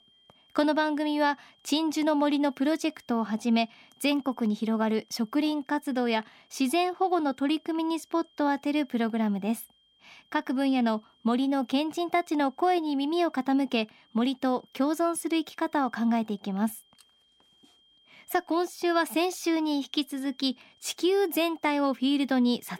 この番組は珍珠の森のプロジェクトをはじめ全国に広がる植林活動や自然保護の取り組みにスポットを当てるプログラムです各分野の森の賢人たちの声に耳を傾け森と共存する生き方を考えていきますさあ今週は先週に引き続き地球全体をフィールドに撮